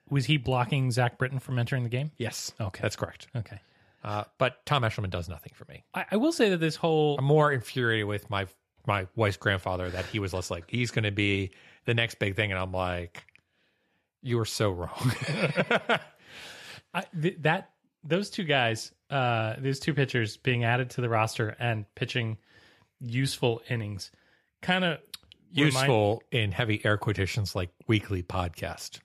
was he blocking Zach Britton from entering the game? Yes, okay, that's correct. Okay, uh, but Tom Eschelman does nothing for me. I, I will say that this whole I'm more infuriated with my my wife's grandfather that he was less like he's going to be the next big thing, and I'm like, you're so wrong. I, th- that those two guys, uh, those two pitchers, being added to the roster and pitching useful innings. Kind of useful in heavy air quotations like weekly podcast.